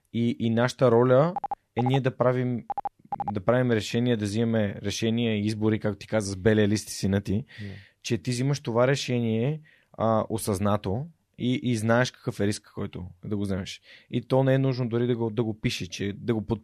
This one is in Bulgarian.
и, и нашата роля е ние да правим, да правим решение да взимаме решение и избори, както ти каза с белия лист и на ти, yeah. че ти взимаш това решение а, осъзнато и, и знаеш какъв е риск, който да го вземеш. И то не е нужно дори да го, да го пишеш, че да го